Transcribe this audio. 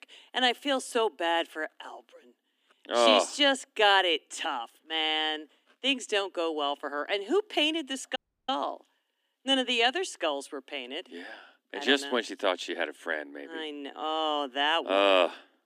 And I feel so bad for Albrin. Oh. She's just got it tough, man things don't go well for her and who painted the skull none of the other skulls were painted yeah and just know. when she thought she had a friend maybe i know oh that was uh,